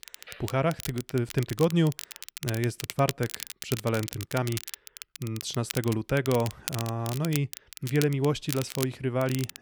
pucharach tyg- ty- w tym tygodniu. Jest to czwartek przed walentynkami. 13 lutego, no i wiele miłości dla swoich rywali